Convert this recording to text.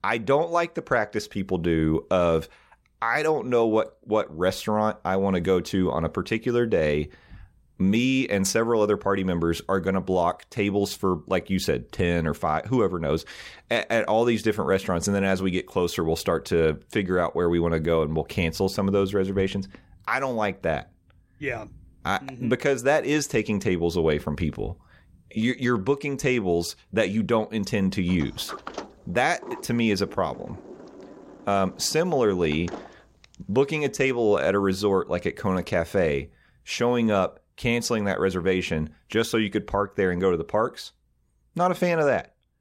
I don't like the practice people do of I don't know what what restaurant I want to go to on a particular day me and several other party members are gonna block tables for like you said 10 or five whoever knows at, at all these different restaurants and then as we get closer we'll start to figure out where we want to go and we'll cancel some of those reservations I don't like that yeah mm-hmm. I, because that is taking tables away from people you're, you're booking tables that you don't intend to use that to me is a problem um, similarly booking a table at a resort like at kona cafe showing up canceling that reservation just so you could park there and go to the parks not a fan of that